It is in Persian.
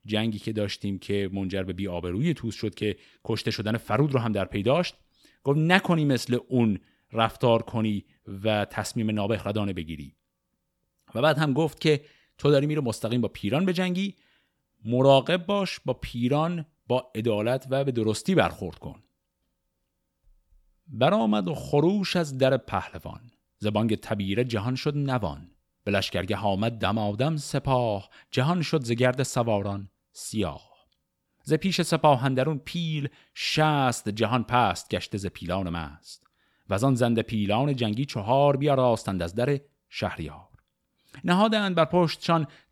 جنگی که داشتیم که منجر به روی توس شد که کشته شدن فرود رو هم در پی داشت گفت نکنی مثل اون رفتار کنی و تصمیم نابخردانه بگیری و بعد هم گفت که تو داری میره مستقیم با پیران به جنگی مراقب باش با پیران با عدالت و به درستی برخورد کن برآمد و خروش از در پهلوان زبانگ تبیر جهان شد نوان بلشگرگه آمد دم آدم سپاه جهان شد زگرد سواران سیاه ز پیش سپاه اندرون پیل شست جهان پست گشته ز پیلان ماست آن زنده پیلان جنگی چهار بیا راستند از در شهریار نهادند بر پشتشان